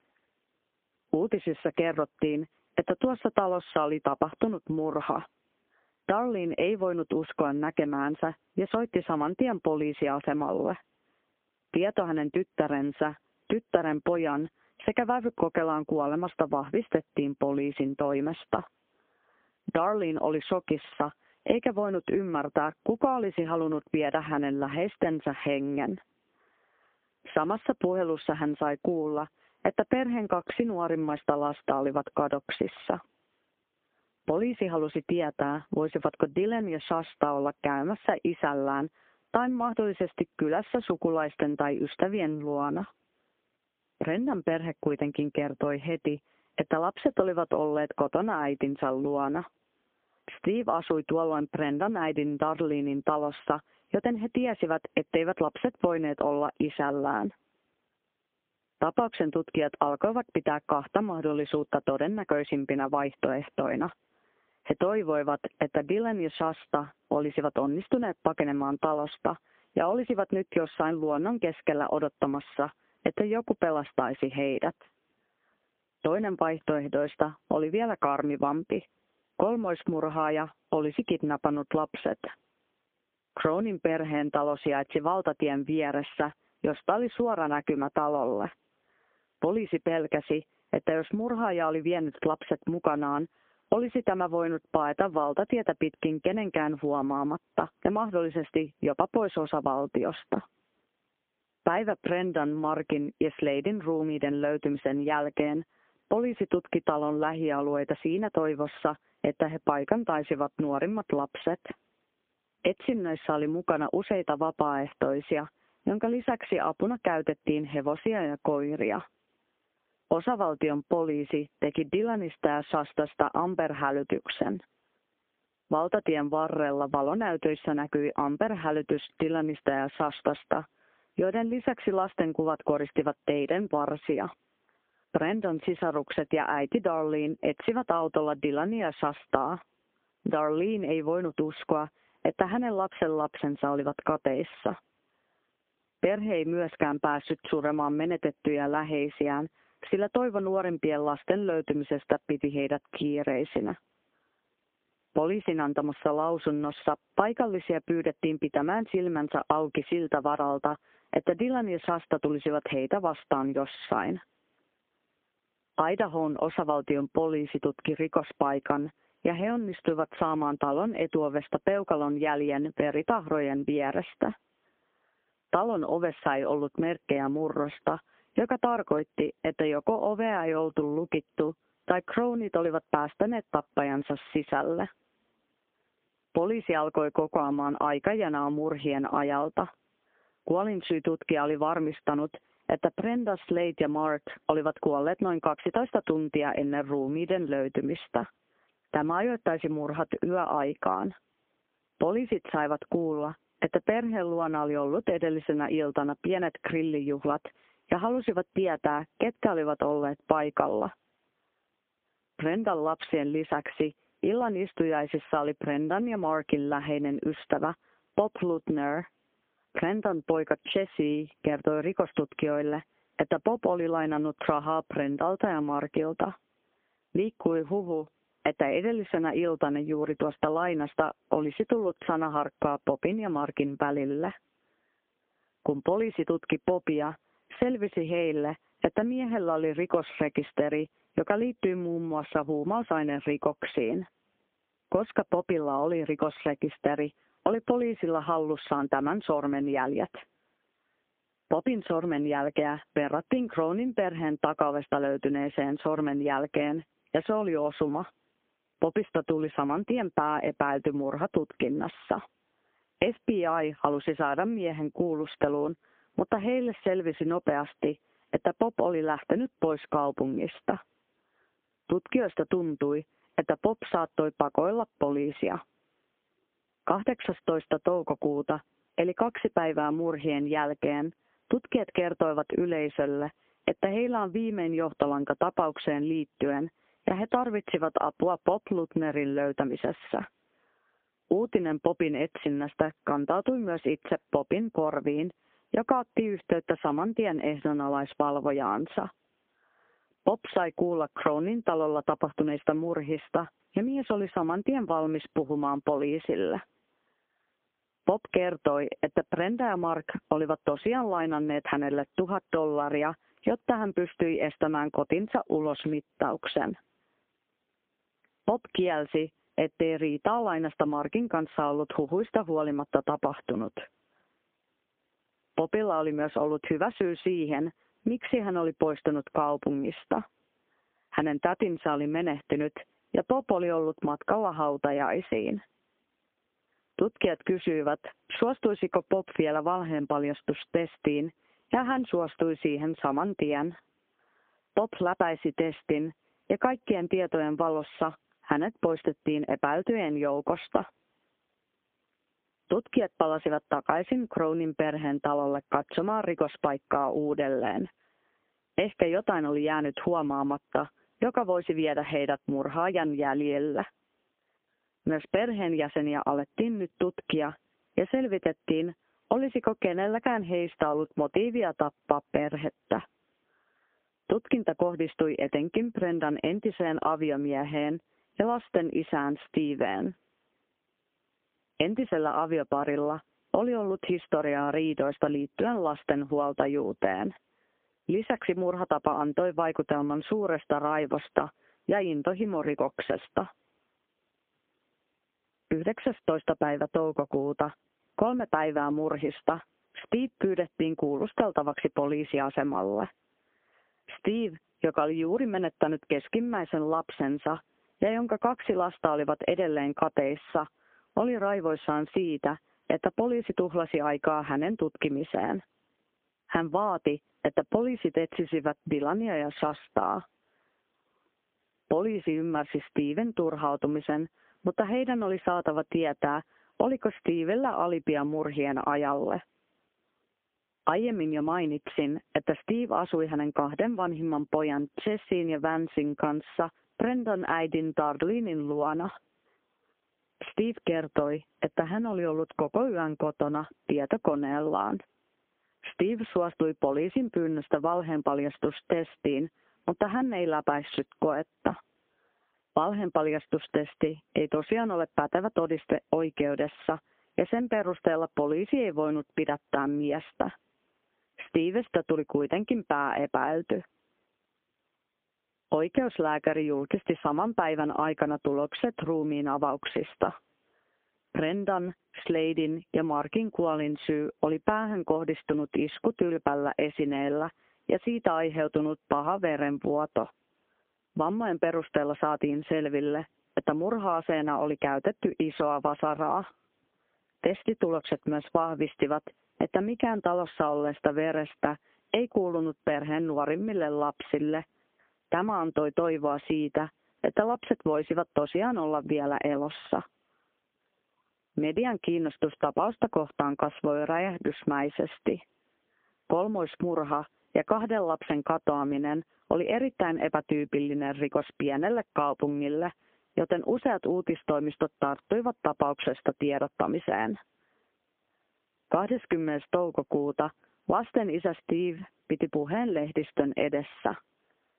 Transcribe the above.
Uutisissa kerrottiin, että tuossa talossa oli tapahtunut murha. Darlin ei voinut uskoa näkemäänsä ja soitti saman tien poliisiasemalle. Tieto hänen tyttärensä, tyttären pojan sekä vävy Kokelaan kuolemasta vahvistettiin poliisin toimesta. Darlin oli shokissa, eikä voinut ymmärtää, kuka olisi halunnut viedä hänen läheistensä hengen. Samassa puhelussa hän sai kuulla, että perheen kaksi nuorimmaista lasta olivat kadoksissa. Poliisi halusi tietää, voisivatko Dylan ja Shasta olla käymässä isällään tai mahdollisesti kylässä sukulaisten tai ystävien luona. Prendan perhe kuitenkin kertoi heti, että lapset olivat olleet kotona äitinsä luona. Steve asui tuolloin Prendan äidin Darliinin talossa, joten he tiesivät, etteivät lapset voineet olla isällään. Tapauksen tutkijat alkoivat pitää kahta mahdollisuutta todennäköisimpinä vaihtoehtoina. He toivoivat, että Dylan ja Shasta olisivat onnistuneet pakenemaan talosta ja olisivat nyt jossain luonnon keskellä odottamassa että joku pelastaisi heidät. Toinen vaihtoehdoista oli vielä karmivampi. Kolmoismurhaaja olisi kidnappanut lapset. Cronin perheen talo sijaitsi valtatien vieressä, josta oli suora näkymä talolle. Poliisi pelkäsi, että jos murhaaja oli vienyt lapset mukanaan, olisi tämä voinut paeta valtatietä pitkin kenenkään huomaamatta ja mahdollisesti jopa pois osavaltiosta. valtiosta. Päivä Brendan, Markin ja Sladen ruumiiden löytymisen jälkeen poliisi tutki talon lähialueita siinä toivossa, että he paikantaisivat nuorimmat lapset. Etsinnöissä oli mukana useita vapaaehtoisia, jonka lisäksi apuna käytettiin hevosia ja koiria. Osavaltion poliisi teki Dylanista ja Sastasta amperhälytyksen. Valtatien varrella valonäytöissä näkyi amperhälytys Dylanista ja Sastasta joiden lisäksi lasten kuvat koristivat teidän varsia. Brendan sisarukset ja äiti Darlene etsivät autolla Dylania sastaa. Darlene ei voinut uskoa, että hänen lapsen lapsensa olivat kateissa. Perhe ei myöskään päässyt suremaan menetettyjä läheisiään, sillä toivo nuorempien lasten löytymisestä piti heidät kiireisinä. Poliisin antamassa lausunnossa paikallisia pyydettiin pitämään silmänsä auki siltä varalta, että Dylan ja Shasta tulisivat heitä vastaan jossain. Aidahon osavaltion poliisi tutki rikospaikan ja he onnistuivat saamaan talon etuovesta peukalon jäljen tahrojen vierestä. Talon ovessa ei ollut merkkejä murrosta, joka tarkoitti, että joko ovea ei oltu lukittu tai kroonit olivat päästäneet tappajansa sisälle. Poliisi alkoi kokoamaan aikajanaa murhien ajalta, Kuolinsyy-tutkija oli varmistanut, että Brenda Slate ja Mark olivat kuolleet noin 12 tuntia ennen ruumiiden löytymistä. Tämä ajoittaisi murhat yöaikaan. Poliisit saivat kuulla, että perheen luona oli ollut edellisenä iltana pienet grillijuhlat ja halusivat tietää, ketkä olivat olleet paikalla. Brendan lapsien lisäksi illan istujaisissa oli Brendan ja Markin läheinen ystävä, Bob Lutner, Brendan poika Jesse kertoi rikostutkijoille, että Pop oli lainannut rahaa Brendalta ja Markilta. Liikkui huhu, että edellisenä iltana juuri tuosta lainasta olisi tullut sanaharkkaa Popin ja Markin välille. Kun poliisi tutki Popia, selvisi heille, että miehellä oli rikosrekisteri, joka liittyi muun muassa huumausaineen rikoksiin. Koska Popilla oli rikosrekisteri, oli poliisilla hallussaan tämän sormenjäljet. Popin sormenjälkeä verrattiin Kroonin perheen takavesta löytyneeseen sormenjälkeen ja se oli osuma. Popista tuli saman tien pää epäilty murhatutkinnassa. FBI halusi saada miehen kuulusteluun, mutta heille selvisi nopeasti, että Pop oli lähtenyt pois kaupungista. Tutkijoista tuntui, että Pop saattoi pakoilla poliisia, 18. toukokuuta, eli kaksi päivää murhien jälkeen, tutkijat kertoivat yleisölle, että heillä on viimein johtolanka tapaukseen liittyen ja he tarvitsivat apua Pop Lutnerin löytämisessä. Uutinen Popin etsinnästä kantautui myös itse Popin korviin, joka otti yhteyttä samantien ehdonalaisvalvojaansa. Pop sai kuulla Cronin talolla tapahtuneista murhista ja mies oli samantien valmis puhumaan poliisille. Bob kertoi, että Brenda ja Mark olivat tosiaan lainanneet hänelle tuhat dollaria, jotta hän pystyi estämään kotinsa ulos mittauksen. Bob kielsi, ettei riitaa lainasta Markin kanssa ollut huhuista huolimatta tapahtunut. Popilla oli myös ollut hyvä syy siihen, miksi hän oli poistunut kaupungista. Hänen tätinsä oli menehtynyt ja Pop oli ollut matkalla hautajaisiin. Tutkijat kysyivät, suostuisiko Pop vielä valheenpaljastustestiin, ja hän suostui siihen saman tien. Pop läpäisi testin, ja kaikkien tietojen valossa hänet poistettiin epäiltyjen joukosta. Tutkijat palasivat takaisin Crownin perheen talolle katsomaan rikospaikkaa uudelleen. Ehkä jotain oli jäänyt huomaamatta, joka voisi viedä heidät murhaajan jäljellä. Myös perheenjäseniä alettiin nyt tutkia ja selvitettiin, olisiko kenelläkään heistä ollut motiivia tappaa perhettä. Tutkinta kohdistui etenkin Brendan entiseen aviomieheen ja lasten isään Steveen. Entisellä avioparilla oli ollut historiaa riidoista liittyen lasten huoltajuuteen. Lisäksi murhatapa antoi vaikutelman suuresta raivosta ja intohimorikoksesta. 19. päivä toukokuuta, kolme päivää murhista, Steve pyydettiin kuulusteltavaksi poliisiasemalle. Steve, joka oli juuri menettänyt keskimmäisen lapsensa ja jonka kaksi lasta olivat edelleen kateissa, oli raivoissaan siitä, että poliisi tuhlasi aikaa hänen tutkimiseen. Hän vaati, että poliisit etsisivät Dilania ja Sastaa. Poliisi ymmärsi Steven turhautumisen mutta heidän oli saatava tietää, oliko Stevellä alipia murhien ajalle. Aiemmin jo mainitsin, että Steve asui hänen kahden vanhimman pojan Jessin ja Vansin kanssa Brendan äidin Tarlinin luona. Steve kertoi, että hän oli ollut koko yön kotona tietokoneellaan. Steve suostui poliisin pyynnöstä valheenpaljastustestiin, mutta hän ei läpäissyt koetta. Valheenpaljastustesti ei tosiaan ole pätevä todiste oikeudessa ja sen perusteella poliisi ei voinut pidättää miestä. Stevestä tuli kuitenkin pää epäilty. Oikeuslääkäri julkisti saman päivän aikana tulokset ruumiin avauksista. Brendan, Sladein ja Markin kuolin syy oli päähän kohdistunut isku tylpällä esineellä ja siitä aiheutunut paha verenvuoto. Vammojen perusteella saatiin selville, että murhaaseena oli käytetty isoa vasaraa. Testitulokset myös vahvistivat, että mikään talossa olleesta verestä ei kuulunut perheen nuorimmille lapsille. Tämä antoi toivoa siitä, että lapset voisivat tosiaan olla vielä elossa. Median kiinnostustapausta kohtaan kasvoi räjähdysmäisesti. Kolmoismurha ja kahden lapsen katoaminen oli erittäin epätyypillinen rikos pienelle kaupungille, joten useat uutistoimistot tarttuivat tapauksesta tiedottamiseen. 20. toukokuuta lasten isä Steve piti puheen lehdistön edessä.